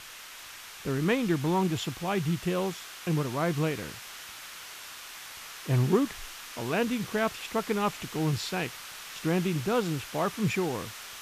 The remainder belonged to supply details and would arrive later. En route, a landing craft struck an obstacle and sank, stranding dozens far from shore,